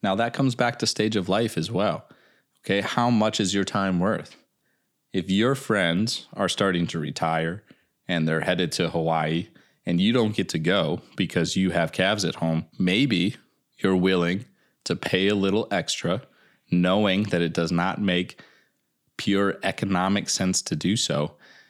Now that comes back to stage of life as well. Okay, how much is your time worth? If your friends are starting to retire and they're headed to Hawaii and you don't get to go because you have calves at home, maybe you're willing to pay a little extra knowing that it does not make Pure economic sense to do so,